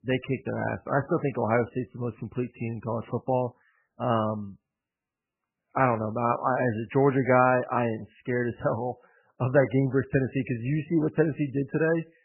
They kicked their ass, but I still think Ohio State's the most complete team in college football. Um I don't know. I, I, as a Georgia guy, I am scared as hell of that game versus Tennessee because you see what Tennessee did today?